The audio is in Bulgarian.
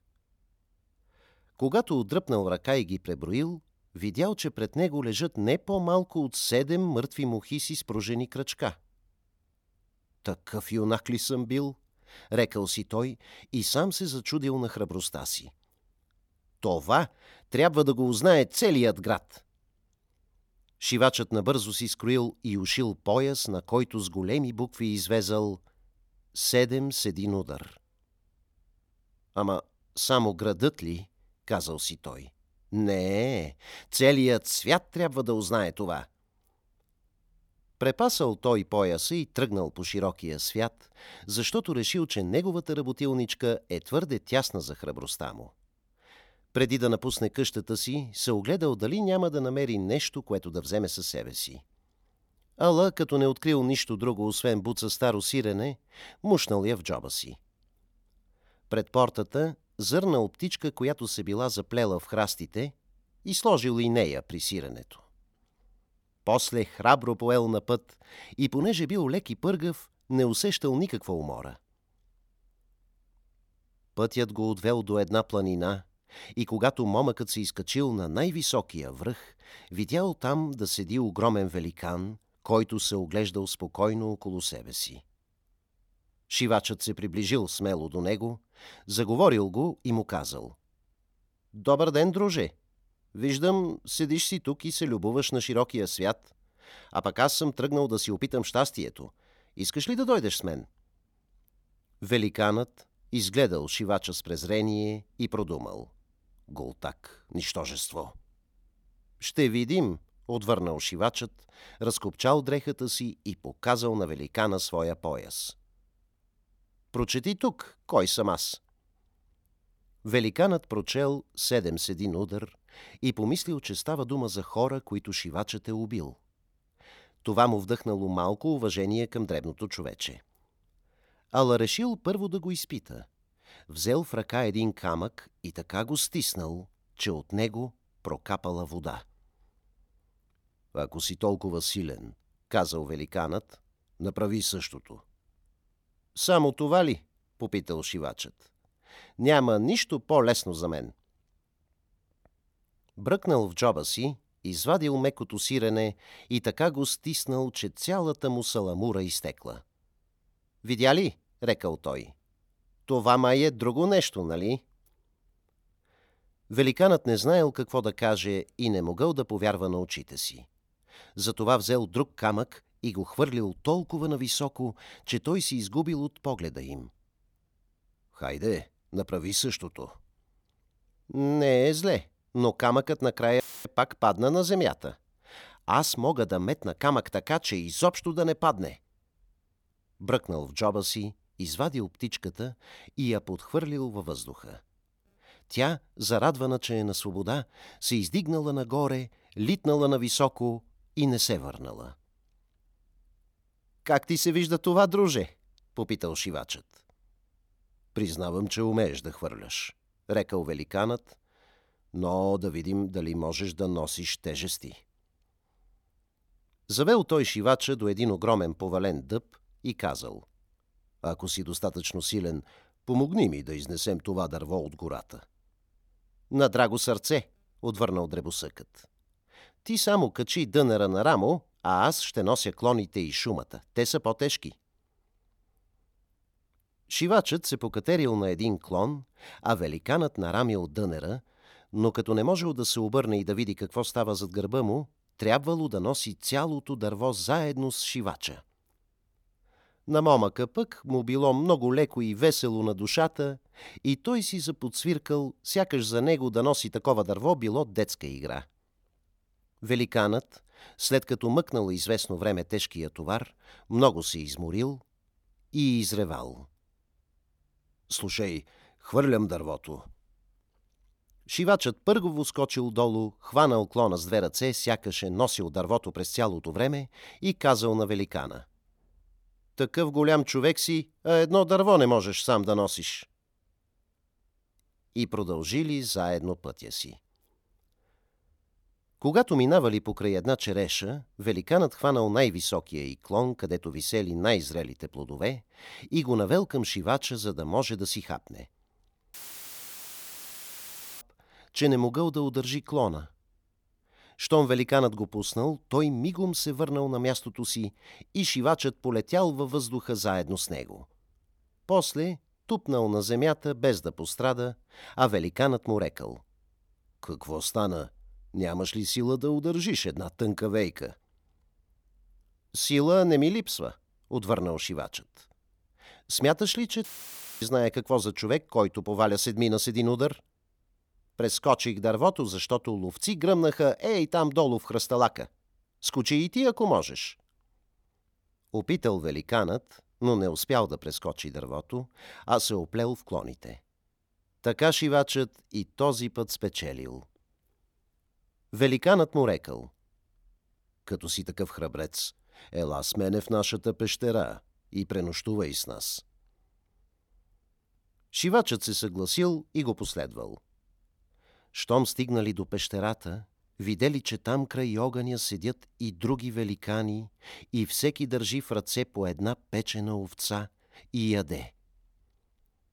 Когато отдръпнал ръка и ги преброил, видял, че пред него лежат не по-малко от седем мъртви мухи с изпружени кръчка – такъв юнак ли съм бил? Рекал си той и сам се зачудил на храбростта си. Това трябва да го узнае целият град. Шивачът набързо си скроил и ушил пояс, на който с големи букви извезал седем с един удар. Ама само градът ли? Казал си той. Не, целият свят трябва да узнае това. Препасал той пояса и тръгнал по широкия свят, защото решил, че неговата работилничка е твърде тясна за храбростта му. Преди да напусне къщата си, се огледал дали няма да намери нещо, което да вземе със себе си. Ала, като не открил нищо друго, освен буца старо сирене, мушнал я в джоба си. Пред портата зърнал птичка, която се била заплела в храстите и сложил и нея при сиренето. После храбро поел на път и понеже бил лек и пъргав, не усещал никаква умора. Пътят го отвел до една планина и когато момъкът се изкачил на най-високия връх, видял там да седи огромен великан, който се оглеждал спокойно около себе си. Шивачът се приближил смело до него, заговорил го и му казал «Добър ден, друже!» Виждам, седиш си тук и се любуваш на широкия свят. А пък аз съм тръгнал да си опитам щастието. Искаш ли да дойдеш с мен? Великанът изгледал шивача с презрение и продумал. Голтак, нищожество! Ще видим, отвърнал шивачът, разкопчал дрехата си и показал на великана своя пояс. Прочети тук, кой съм аз. Великанът прочел седем един удар и помислил, че става дума за хора, които шивачът е убил. Това му вдъхнало малко уважение към дребното човече. Ала решил първо да го изпита. Взел в ръка един камък и така го стиснал, че от него прокапала вода. Ако си толкова силен, казал великанът, направи същото. Само това ли? попитал шивачът. Няма нищо по-лесно за мен бръкнал в джоба си, извадил мекото сирене и така го стиснал, че цялата му саламура изтекла. «Видя ли?» – рекал той. «Това май е друго нещо, нали?» Великанът не знаел какво да каже и не могъл да повярва на очите си. Затова взел друг камък и го хвърлил толкова на високо, че той си изгубил от погледа им. «Хайде, направи същото!» «Не е зле», но камъкът накрая пак падна на земята. Аз мога да метна камък така, че изобщо да не падне. Бръкнал в джоба си, извадил птичката и я подхвърлил във въздуха. Тя, зарадвана, че е на свобода, се издигнала нагоре, литнала на високо и не се върнала. Как ти се вижда това, друже? попитал шивачът. Признавам, че умееш да хвърляш, рекал великанът. Но да видим дали можеш да носиш тежести. Завел той шивача до един огромен повален дъб и казал: Ако си достатъчно силен, помогни ми да изнесем това дърво от гората. На драго сърце, отвърнал дребосъкът. Ти само качи дънера на рамо, а аз ще нося клоните и шумата. Те са по-тежки. Шивачът се покатерил на един клон, а великанът на рами от дънера но като не можел да се обърне и да види какво става зад гърба му, трябвало да носи цялото дърво заедно с шивача. На момъка пък му било много леко и весело на душата и той си заподсвиркал, сякаш за него да носи такова дърво било детска игра. Великанът, след като мъкнал известно време тежкия товар, много се изморил и изревал. «Слушай, хвърлям дървото», Шивачът първо скочил долу, хванал клона с две ръце, сякаш е носил дървото през цялото време и казал на великана. Такъв голям човек си, а едно дърво не можеш сам да носиш. И продължили заедно пътя си. Когато минавали покрай една череша, великанът хванал най-високия и клон, където висели най-зрелите плодове, и го навел към шивача, за да може да си хапне. слаб, че не могъл да удържи клона. Щом великанът го пуснал, той мигом се върнал на мястото си и шивачът полетял във въздуха заедно с него. После тупнал на земята, без да пострада, а великанът му рекал. Какво стана? Нямаш ли сила да удържиш една тънка вейка? Сила не ми липсва, отвърнал шивачът. Смяташ ли, че знае какво за човек, който поваля седмина с един удар? Прескочих дървото, защото ловци гръмнаха ей там долу в хръсталака. Скочи и ти, ако можеш. Опитал великанът, но не успял да прескочи дървото, а се оплел в клоните. Така шивачът и този път спечелил. Великанът му рекал. Като си такъв храбрец, ела с мене в нашата пещера и пренощувай с нас. Шивачът се съгласил и го последвал. Щом стигнали до пещерата, видели, че там край огъня седят и други великани и всеки държи в ръце по една печена овца и яде.